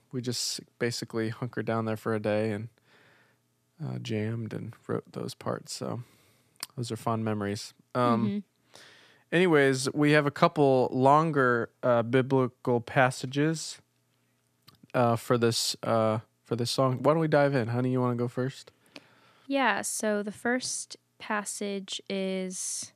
We just basically hunkered down there for a day and uh, jammed and wrote those parts. So those are fond memories. Um, mm-hmm. Anyways, we have a couple longer uh, biblical passages uh, for this uh, for this song. Why don't we dive in, honey? You want to go first? Yeah. So the first passage is